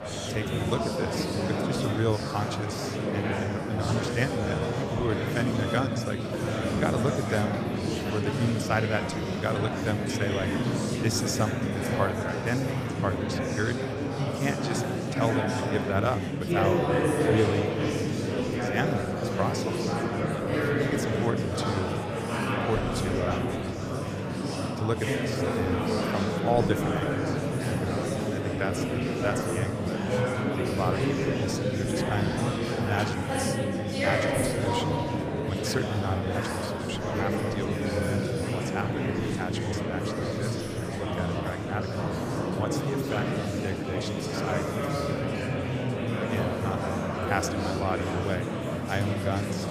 taking a look at this with just a real conscious and and an understanding that the people who are defending their guns, like you gotta look at them for the human side of that too you gotta to look at them and say like this is something that's part of their identity it's part of their security you can't just tell them to give that up without really examining this process so i think it's important to important to um to look at this and from all different angles and uh and i think that's in the, that's the angle that i think a lot of people are missing they're just kind of imagining this magical solution when it's certainly not a magical solution, we have to deal with the momentum of what's happened and the attachments that actually exist and then look at it pragmatically from what's the effect on the degradation of society if we do make that move. Again, I'm not casting my lot either way. I own guns,